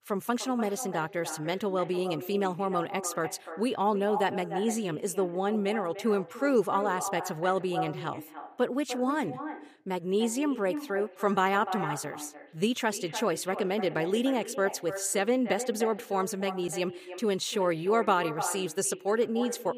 From functional medicine doctors to mental well being and female hormone experts, we all know that magnesium is the one mineral to improve all aspects of well being and health. But which one? Magnesium Breakthrough from Bioptimizers, the trusted choice recommended by leading experts with seven best absorbed forms of magnesium to ensure your body receives the support it needs for